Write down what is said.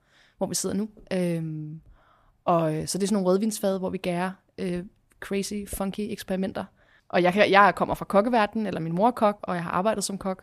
hvor vi sidder nu. Øh, og øh, så det er sådan nogle rødvinsfade, hvor vi gærer øh, crazy, funky eksperimenter. Og jeg, jeg kommer fra kokkeverten eller min mor-kok, og jeg har arbejdet som kok.